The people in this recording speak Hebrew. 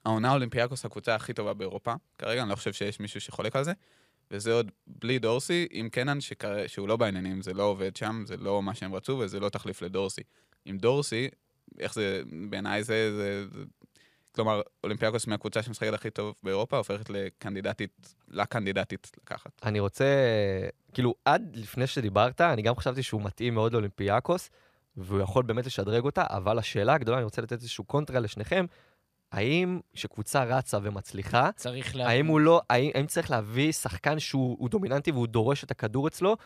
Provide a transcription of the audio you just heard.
העונה אולימפיאקוס הקבוצה הכי טובה באירופה. כרגע אני לא חושב שיש מישהו שחולק על זה. וזה עוד בלי דורסי, עם קנאן, שהוא לא בעניינים, זה לא עובד שם, זה לא מה שהם רצו, וזה לא תחליף לדורסי. עם דורסי, איך זה, בעיניי זה, זה... כלומר, אולימפיאקוס מהקבוצה שמשחקת הכי טוב באירופה, הופכת לקנדידטית לקחת. אני רוצה, כאילו, עד לפני שדיברת, אני גם חשבתי שהוא מתאים מאוד לאולימפיאקוס, והוא יכול באמת לשדרג אותה, אבל השאלה הגדולה, אני רוצה לתת איזשהו קונטרה לשניכם, האם כשקבוצה רצה ומצליחה, צריך לה... האם הוא לא, האם, האם צריך להביא שחקן שהוא דומיננטי והוא דורש את הכדור אצלו,